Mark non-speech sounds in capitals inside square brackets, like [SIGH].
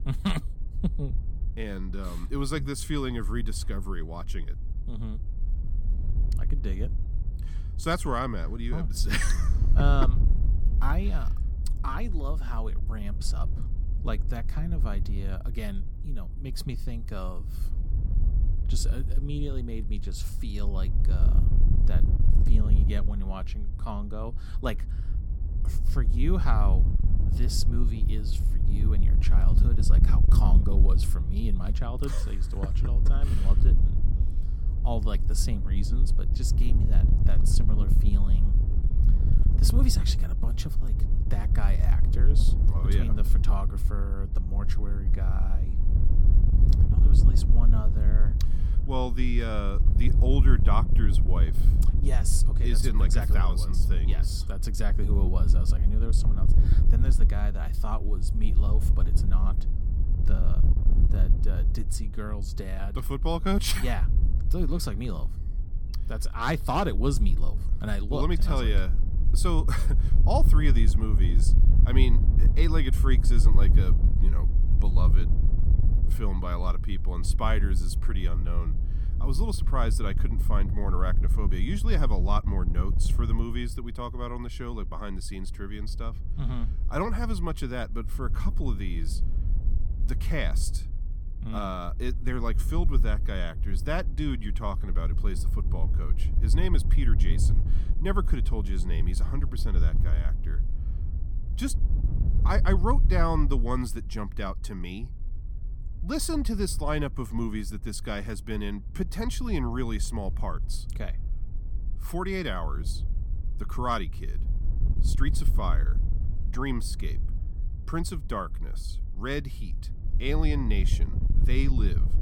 [LAUGHS] and, um, it was like this feeling of rediscovery watching it. Mm-hmm. I could dig it. So that's where I'm at. What do you huh. have to say? [LAUGHS] um, I, uh, I love how it ramps up, like that kind of idea. Again, you know, makes me think of, just immediately made me just feel like uh, that feeling you get when you're watching Congo. Like for you, how this movie is for you and your childhood is like how Congo was for me in my childhood. So I used to watch it all the time and loved it and all like the same reasons. But just gave me that that similar feeling. This movie's actually got a bunch of like. That guy, actors oh, between yeah. the photographer, the mortuary guy. I know there was at least one other. Well, the uh the older doctor's wife. Yes. Okay. Is that's in like exactly a thousand things. Yes, that's exactly who it was. I was like, I knew there was someone else. Then there's the guy that I thought was meatloaf, but it's not the that uh, ditzy girl's dad, the football coach. [LAUGHS] yeah, so he looks like meatloaf. That's I thought it was meatloaf, and I looked, well, let me tell you. Like, so all three of these movies i mean eight-legged freaks isn't like a you know beloved film by a lot of people and spiders is pretty unknown i was a little surprised that i couldn't find more on arachnophobia usually i have a lot more notes for the movies that we talk about on the show like behind the scenes trivia and stuff mm-hmm. i don't have as much of that but for a couple of these the cast Mm. Uh, it, they're like filled with that guy actors. That dude you're talking about who plays the football coach. His name is Peter Jason. Never could have told you his name. He's 100% of that guy actor. Just, I, I wrote down the ones that jumped out to me. Listen to this lineup of movies that this guy has been in, potentially in really small parts. Okay. 48 Hours, The Karate Kid, Streets of Fire, Dreamscape, Prince of Darkness, Red Heat. Alien Nation, They Live,